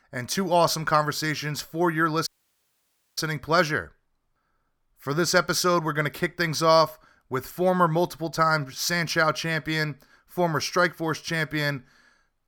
and two awesome conversations for your listening pleasure. For this episode, we're going to kick things off with former multiple-time Sancho champion, former Strike Force champion,